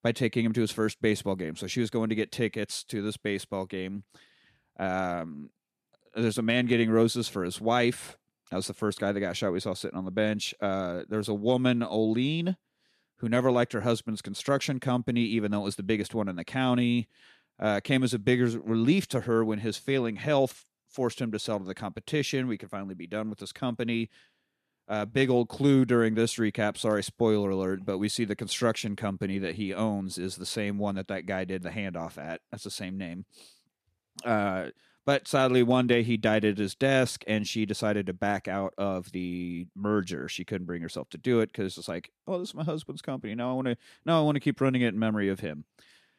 by taking him to his first baseball game. So she was going to get tickets to this baseball game. Um, there's a man getting roses for his wife. That was the first guy that got shot. We saw sitting on the bench. Uh, there's a woman, Oline, who never liked her husband's construction company, even though it was the biggest one in the county. Uh, came as a bigger relief to her when his failing health forced him to sell to the competition. We could finally be done with this company. Uh, big old clue during this recap. Sorry, spoiler alert. But we see the construction company that he owns is the same one that that guy did the handoff at. That's the same name. Uh but sadly one day he died at his desk and she decided to back out of the merger she couldn't bring herself to do it because it's like oh this is my husband's company now i want to now i want to keep running it in memory of him